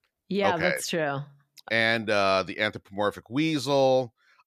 Yeah, okay. that's true. And uh, the anthropomorphic weasel.